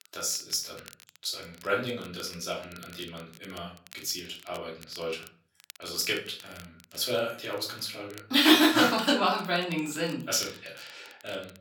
das ist dann sagen Branding und das sind Sachen, an denen man immer gezielt arbeiten sollte. Also, es gibt, ähm, was war die Ausgangsfrage? wann macht Branding Sinn? Achso, ja. Ähm,